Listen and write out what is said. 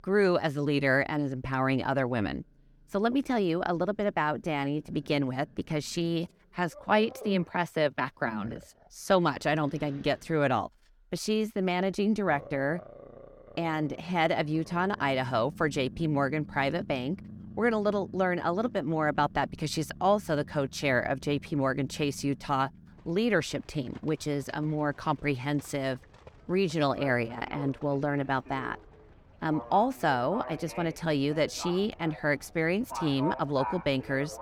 grew as a leader and is empowering other women. So let me tell you a little bit about Danny to begin with, because she has quite the impressive background. It's so much; I don't think I can get through it all. But she's the managing director and head of Utah, and Idaho for J.P. Morgan Private Bank. We're going to little, learn a little bit more about that because she's also the co-chair of J.P. Morgan Chase Utah Leadership Team, which is a more comprehensive regional area, and we'll learn about that. Um, also, I just want to tell you that she and her experienced team of local bankers